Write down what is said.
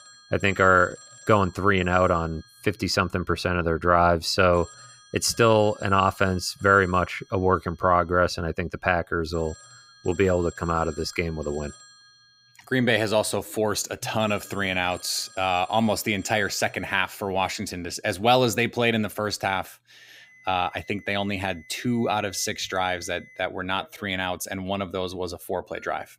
i think are going three and out on 50 something percent of their drives so it's still an offense very much a work in progress and i think the packers will will be able to come out of this game with a win Green Bay has also forced a ton of three and outs uh, almost the entire second half for Washington, as well as they played in the first half. Uh, I think they only had two out of six drives that that were not three and outs, and one of those was a four play drive.